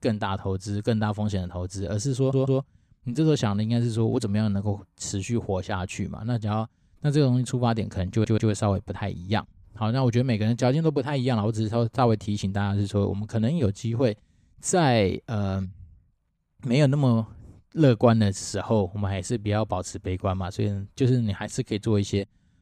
更大投资、更大风险的投资，而是说。你这时候想的应该是说，我怎么样能够持续活下去嘛？那只要那这个东西出发点可能就会稍微不太一样。好，那我觉得每个人条件都不太一样了，我只是稍微提醒大家是说，我们可能有机会在呃没有那么乐观的时候，我们还是比较保持悲观嘛。所以就是你还是可以做一些